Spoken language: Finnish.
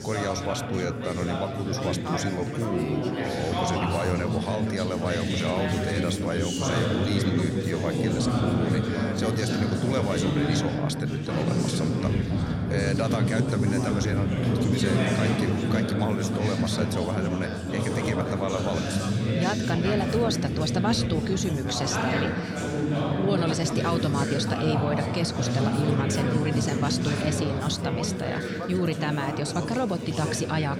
korjausvastuu ja no niin vakuutusvastuu silloin kuuluu? Onko se niin ajoneuvon haltijalle vai onko se autoteedas vai onko se joku leasingyhtiö vai kelle se kuuluu? Niin se on tietysti niin kuin tulevaisuuden iso haaste nyt olemassa, mutta datan käyttäminen tämmöiseen tutkimiseen, niin kaikki, kaikki mahdollisuudet olemassa, että se on vähän semmoinen ehkä tekemättä vaille valmis. Jatkan vielä tuosta, tuosta vastuukysymyksestä, eli luonnollisesti automaatiosta ei voida keskustella ilman sen juridisen vastuun esiin nostamista. Ja juuri tämä, että jos vaikka robottitaksi ajaa